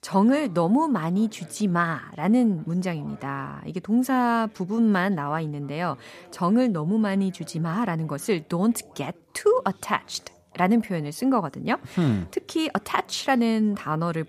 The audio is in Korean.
정을 너무 많이 주지 마라는 문장입니다. 이게 동사 부분만 나와 있는데요, 정을 너무 많이 주지 마라는 것을 don't get too attached. 라는 표현을 쓴 거거든요. 흠. 특히 attach라는 단어를